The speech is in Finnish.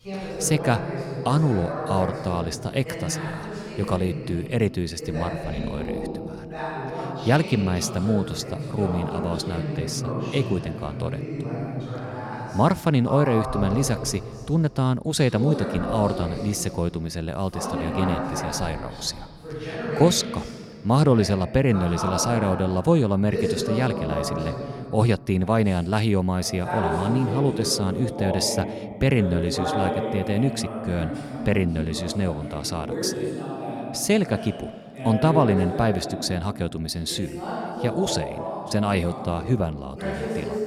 sekä anuloaortaalista ektasiaa, joka liittyy erityisesti marfanin oireyhtymään. Jälkimmäistä muutosta ruumiin avausnäytteissä ei kuitenkaan todettu. Marfanin oireyhtymän lisäksi tunnetaan useita muitakin aortan dissekoitumiselle altistavia geneettisiä sairauksia. Koska Mahdollisella perinnöllisellä sairaudella voi olla merkitystä jälkeläisille, ohjattiin vainean lähiomaisia olemaan niin halutessaan yhteydessä perinnöllisyyslääketieteen yksikköön perinnöllisyysneuvontaa saadakseen. Selkäkipu on tavallinen päivystykseen hakeutumisen syy ja usein sen aiheuttaa hyvänlaatuinen tila.